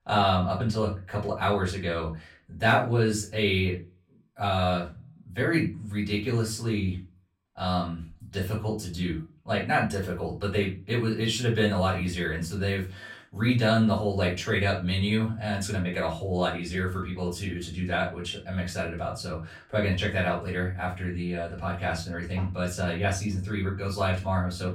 um, up until a couple hours ago, that was a uh, very ridiculously um, difficult to do. Like not difficult, but they it was it should have been a lot easier, and so they've redone the whole like trade up menu and it's gonna make it a whole lot easier for people to to do that, which I'm excited about, so probably gonna check that out later after the uh, the podcast and everything but uh yeah, season three goes live tomorrow, so